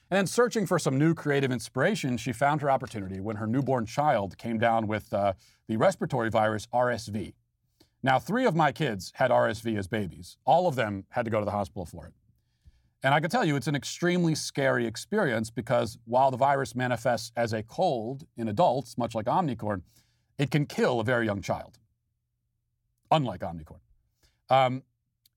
And searching for some new creative inspiration, she found her opportunity when her newborn child came down with uh, the respiratory virus, RSV. Now, three of my kids had RSV as babies. All of them had to go to the hospital for it. And I can tell you, it's an extremely scary experience because while the virus manifests as a cold in adults, much like Omnicorn, it can kill a very young child, unlike Omnicorn. Um,